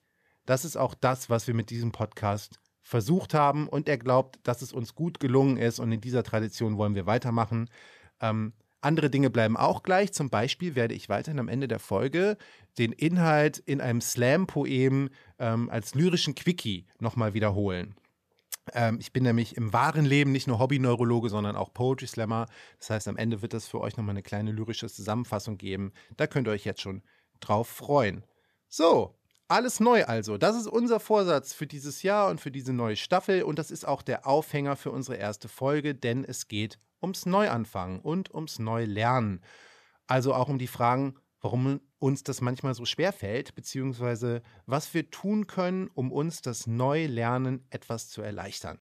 das ist auch das, was wir mit diesem Podcast versucht haben. Und er glaubt, dass es uns gut gelungen ist und in dieser Tradition wollen wir weitermachen. Ähm, andere Dinge bleiben auch gleich. Zum Beispiel werde ich weiterhin am Ende der Folge den Inhalt in einem Slam-Poem ähm, als lyrischen Quickie nochmal wiederholen. Ähm, ich bin nämlich im wahren Leben nicht nur Hobby-Neurologe, sondern auch Poetry-Slammer. Das heißt, am Ende wird das für euch nochmal eine kleine lyrische Zusammenfassung geben. Da könnt ihr euch jetzt schon drauf freuen. So, alles neu also. Das ist unser Vorsatz für dieses Jahr und für diese neue Staffel. Und das ist auch der Aufhänger für unsere erste Folge, denn es geht Ums Neuanfangen und ums Neulernen. Also auch um die Fragen, warum uns das manchmal so schwer fällt, beziehungsweise was wir tun können, um uns das Neulernen etwas zu erleichtern.